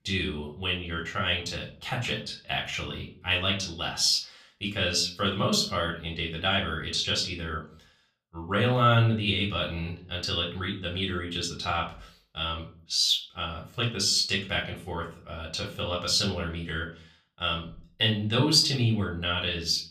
do when you're trying to catch it actually i liked less because for the most part in david diver it's just either rail on the a button until it re- the meter reaches the top um, uh, flick the stick back and forth uh, to fill up a similar meter um, and those to me were not as